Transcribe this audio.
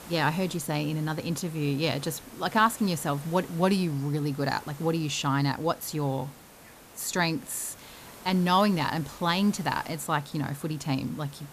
yeah, I heard you say in another interview, yeah, just like asking yourself, what what are you really good at? Like, what do you shine at? What's your strengths? And knowing that and playing to that it's like you know footy team like you,